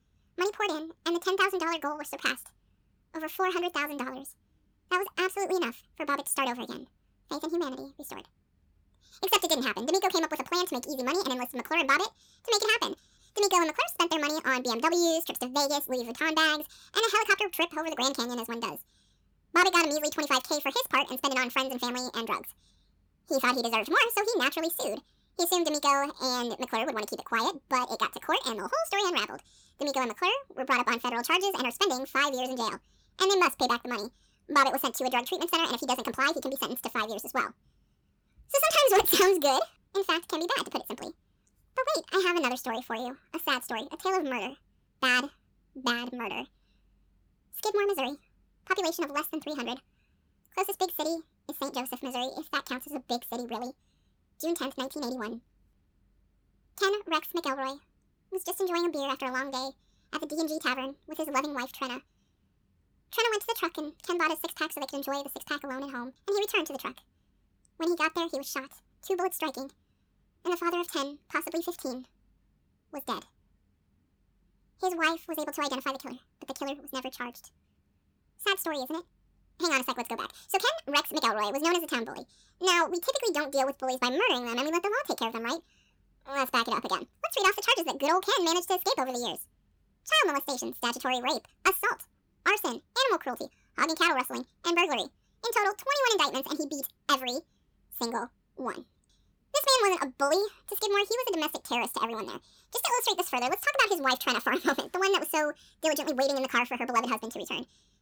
Money poured in, and the $10,000 goal was surpassed. Over $400,000. That was absolutely enough for Bobbitt to start over again. Faith in humanity restored. Except it didn't happen. D'Amico came up with a plan to make easy money and enlisted McClure and Bobbitt to make it happen. D'Amico and McClure spent their money on BMWs, trips to Vegas, Louis Vuitton bags, and a helicopter trip over the Grand Canyon, as one does. Bobbitt got a measly 25k for his part and spent it on friends and family and drugs. He thought he deserved more, so he naturally sued. He assumed D'Amico and McClure would want to keep it quiet, but it got to court and the whole story unraveled. D'Amico and McClure were brought up on federal charges and are spending five years in jail, and they must pay back the money. Bobbitt was sent to a drug treatment center, and if he doesn't comply, he can be sentenced to five years as well. So sometimes what sounds good, in fact, can be bad, to put it simply. But wait, I have another story for you. A sad story, a tale of murder. Bad bad murder. Skidmore, Missouri, population of less than three hundred. Closest big city is Saint Joseph, Missouri, if that counts as a big city really. June tenth, nineteen eighty one. Ken Rex McElroy was just enjoying a beer after a long day at the D and G Tavern with his loving wife, trena. trena went to the truck and ken bought a six pack so they could enjoy the six pack alone at home and he returned to the truck. when he got there he was shot, two bullets striking. and the father of ten, possibly fifteen, was dead. his wife was able to identify the killer, but the killer was never charged. Sad story, isn't it? Hang on a sec, let's go back. So, Ken Rex McElroy was known as a town bully. Now, we typically don't deal with bullies by murdering them, and we let the law take care of them, right? Let's back it up again. Let's read off the charges that good old Ken managed to escape over the years child molestation, statutory rape, assault, arson, animal cruelty, hog and cattle rustling, and burglary in total 21 indictments and he beat every single one this man wasn't a bully to Skidmore he was a domestic terrorist to everyone there just to illustrate this further let's talk about his wife trena for a moment the one that was so diligently waiting in the car for her beloved husband to return